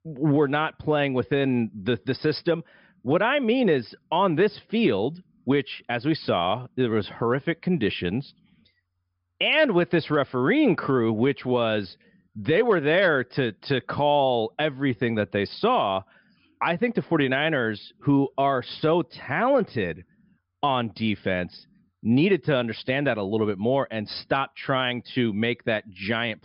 we're not playing within the, the system. What I mean is on this field, which as we saw, there was horrific conditions and with this refereeing crew which was they were there to to call everything that they saw, I think the 49ers who are so talented on defense needed to understand that a little bit more and stop trying to make that giant